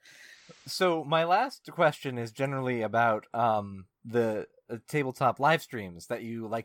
so my last question is generally about um the uh, tabletop live streams that you